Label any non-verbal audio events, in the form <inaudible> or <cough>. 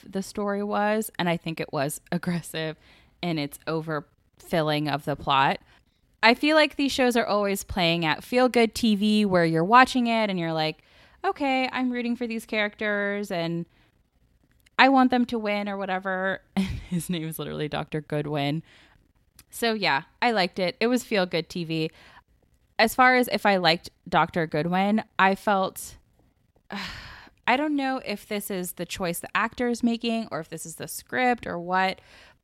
the story was, and I think it was aggressive in its overfilling of the plot. I feel like these shows are always playing at feel good TV where you're watching it and you're like, okay, I'm rooting for these characters and I want them to win or whatever. And <laughs> his name is literally Dr. Goodwin. So, yeah, I liked it. It was feel good TV. As far as if I liked Dr. Goodwin, I felt. Uh, I don't know if this is the choice the actor is making or if this is the script or what,